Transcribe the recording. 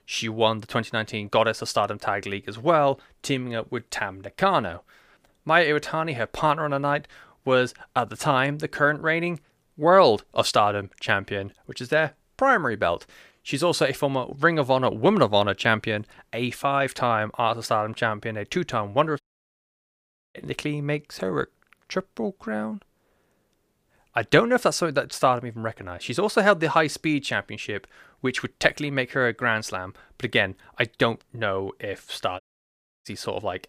she won the 2019 Goddess of Stardom Tag League as well, teaming up with Tam Nakano. Maya Iwatani, her partner on the night, was at the time the current reigning World of Stardom champion, which is their primary belt. She's also a former Ring of Honor, Woman of Honor champion, a five time Art of Stardom champion, a two time Wonder of technically makes her a triple crown. I don't know if that's something that Stardom even recognised. She's also held the High Speed Championship which would technically make her a Grand Slam. But again, I don't know if Stardom recognize these sort of like